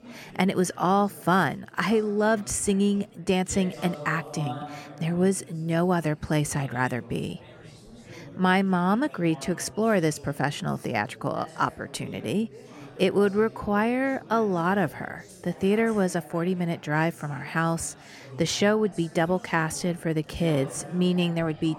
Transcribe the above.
And it was all fun. I loved singing, dancing, and acting. There was no other place I'd rather be. My mom agreed to explore this professional theatrical opportunity. It would require a lot of her. The theater was a 40 minute drive from our house. The show would be double casted for the kids, meaning there would be